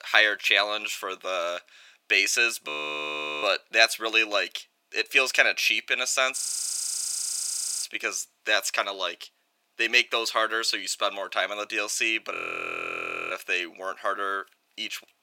higher challenge for the bases, but that's really, like, it feels kind of cheap in a sense, because that's kind of, like, they make those harder so you spend more time on the DLC, but if they weren't harder, each